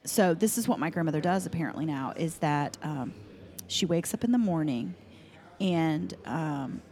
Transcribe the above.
so this is what my grandmother does apparently now is that um, she wakes up in the morning and um,